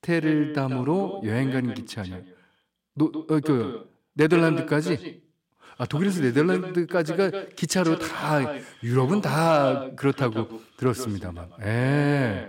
여행 가는 기차 아니요? 어, 그 네덜란드까지? 아 독일에서 네덜란드까지가 기차로 다 유럽은 다 그렇다고 들었습니다만